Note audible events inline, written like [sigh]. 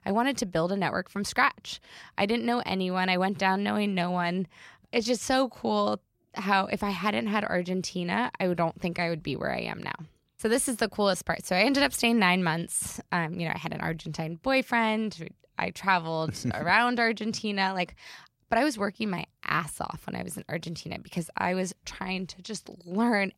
I wanted to build a network from scratch. I didn't know anyone. I went down knowing no one. It's just so cool how if I hadn't had Argentina, I don't think I would be where I am now. So this is the coolest part. So I ended up staying nine months. Um, you know, I had an Argentine boyfriend. I traveled [laughs] around Argentina. Like. But I was working my ass off when I was in Argentina because I was trying to just learn